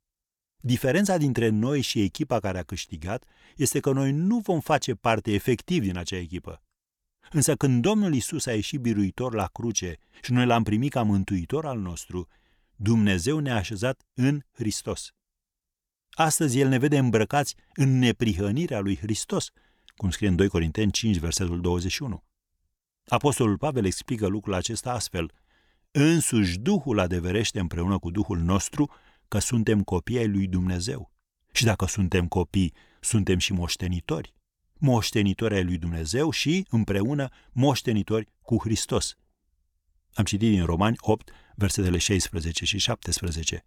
Diferența dintre noi și echipa care a câștigat este că noi nu vom face parte efectiv din acea echipă. Însă când Domnul Isus a ieșit biruitor la cruce și noi l-am primit ca mântuitor al nostru, Dumnezeu ne-a așezat în Hristos. Astăzi el ne vede îmbrăcați în neprihănirea lui Hristos, cum scrie în 2 Corinteni 5, versetul 21. Apostolul Pavel explică lucrul acesta astfel: Însuși Duhul adeverește împreună cu Duhul nostru că suntem copii ai lui Dumnezeu. Și dacă suntem copii, suntem și moștenitori. Moștenitori ai lui Dumnezeu și, împreună, moștenitori cu Hristos. Am citit din Romani 8, versetele 16 și 17.